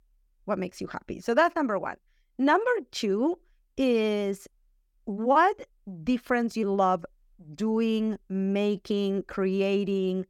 what makes you happy so that's number one number two is what difference you love doing making creating